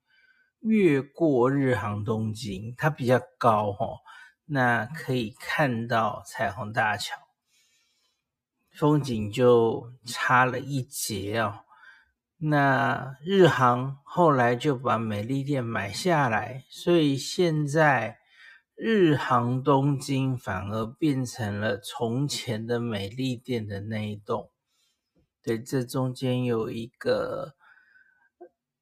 越过日航东京，它比较高哦，那可以看到彩虹大桥风景就差了一截哦。那日航后来就把美丽店买下来，所以现在。日航东京反而变成了从前的美丽店的那一栋，对，这中间有一个